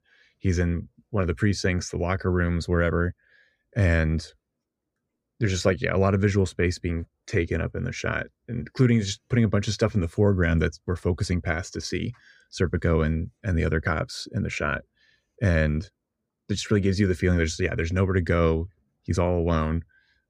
he's in one of the precincts, the locker rooms, wherever, and there's just like, yeah, a lot of visual space being taken up in the shot, including just putting a bunch of stuff in the foreground that we're focusing past to see Serpico and, and the other cops in the shot. And it just really gives you the feeling there's, just, yeah, there's nowhere to go. He's all alone.